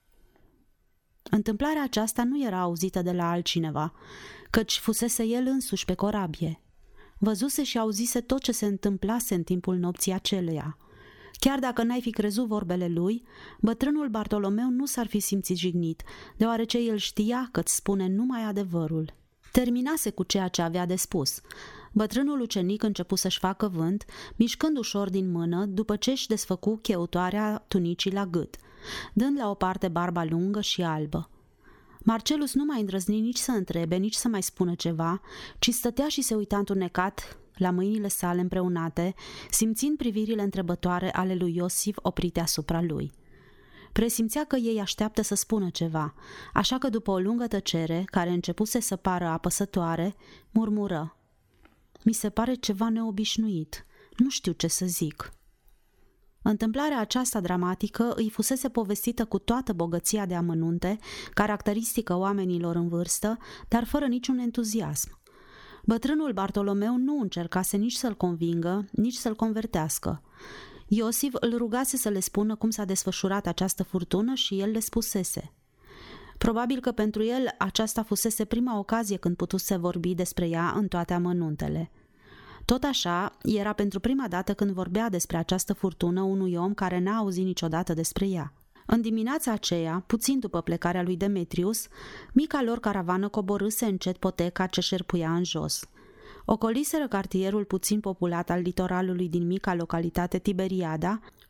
Întâmplarea aceasta nu era auzită de la altcineva, căci fusese el însuși pe corabie. Văzuse și auzise tot ce se întâmplase în timpul nopții aceleia. Chiar dacă n-ai fi crezut vorbele lui, bătrânul Bartolomeu nu s-ar fi simțit jignit, deoarece el știa că-ți spune numai adevărul. Terminase cu ceea ce avea de spus. Bătrânul ucenic început să-și facă vânt, mișcând ușor din mână, după ce și desfăcu cheutoarea tunicii la gât dând la o parte barba lungă și albă. Marcelus nu mai îndrăzni nici să întrebe, nici să mai spună ceva, ci stătea și se uita întunecat la mâinile sale împreunate, simțind privirile întrebătoare ale lui Iosif oprite asupra lui. Presimțea că ei așteaptă să spună ceva, așa că după o lungă tăcere, care începuse să pară apăsătoare, murmură. Mi se pare ceva neobișnuit, nu știu ce să zic. Întâmplarea aceasta dramatică îi fusese povestită cu toată bogăția de amănunte, caracteristică oamenilor în vârstă, dar fără niciun entuziasm. Bătrânul Bartolomeu nu încerca nici să-l convingă, nici să-l convertească. Iosif îl rugase să le spună cum s-a desfășurat această furtună și el le spusese. Probabil că pentru el aceasta fusese prima ocazie când putuse vorbi despre ea în toate amănuntele. Tot așa era pentru prima dată când vorbea despre această furtună unui om care n-a auzit niciodată despre ea. În dimineața aceea, puțin după plecarea lui Demetrius, mica lor caravană coborâse încet poteca ce șerpuia în jos. Ocoliseră cartierul puțin populat al litoralului din mica localitate Tiberiada,